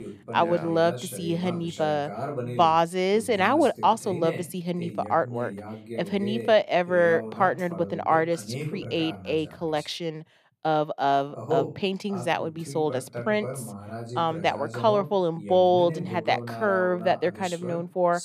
would love to see hanifa vases and i would also love to see hanifa artwork if hanifa ever partnered with an artist to create a collection of, of, of paintings that would be sold as prints um, that were colorful and bold and had that curve that they're kind of known for.